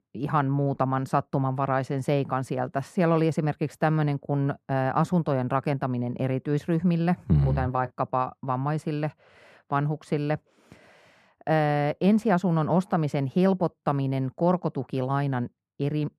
ihan muutaman sattumanvaraisen seikan sieltä. Siellä oli esimerkiksi tämmöinen, kun asuntojen rakentaminen erityisryhmille, mm-hmm. kuten vaikkapa vammaisille vanhuksille – Ö, ensiasunnon ostamisen helpottaminen korkotukilainan eri,